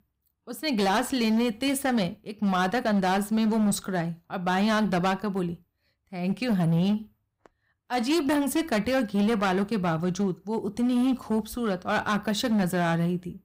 उसने ग्लास लेनेते समय एक मादक अंदाज में वो मुस्कुराई और बाई आँख दबा कर बोली थैंक यू हनी अजीब ढंग से कटे और गीले बालों के बावजूद वो उतनी ही खूबसूरत और आकर्षक नज़र आ रही थी